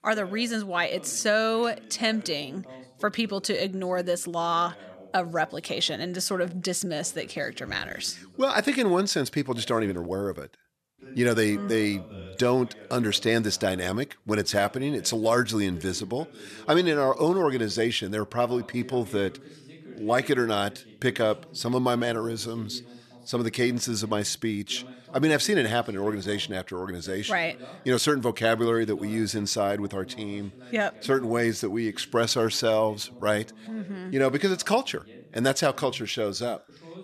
are the reasons why it's so tempting for people to ignore this law of replication and to sort of dismiss that character matters? Well, I think in one sense, people just aren't even aware of it you know they mm-hmm. they don't understand this dynamic when it's happening it's largely invisible i mean in our own organization there are probably people that like it or not pick up some of my mannerisms some of the cadences of my speech i mean i've seen it happen in organization after organization right you know certain vocabulary that we use inside with our team yeah certain ways that we express ourselves right mm-hmm. you know because it's culture and that's how culture shows up